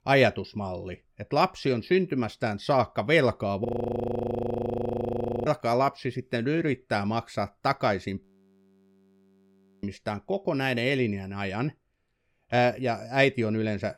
ajatusmalli, että lapsi on syntymästään saakka velkaa vanhemmilleen. velkaa lapsi sitten yrittää maksaa takaisin vanhemmistaan koko näiden eliniän ajan. Ja äiti on yleensä